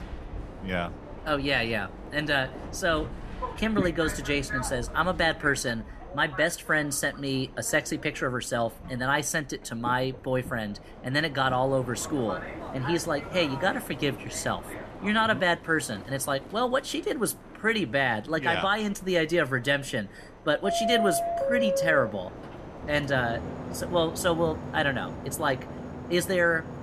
Yeah. Oh, yeah, yeah. And uh, so Kimberly goes to Jason and says, "I'm a bad person. My best friend sent me a sexy picture of herself and then I sent it to my boyfriend and then it got all over school." And he's like, "Hey, you gotta forgive yourself. You're not mm-hmm. a bad person." And it's like, "Well, what she did was pretty bad. Like yeah. I buy into the idea of redemption, but what she did was pretty terrible." And uh, so, well, so well, I don't know. It's like, is there